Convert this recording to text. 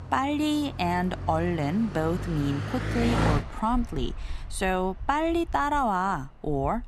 빨리 and 얼른 both mean quickly or promptly. So, 빨리 따라와 or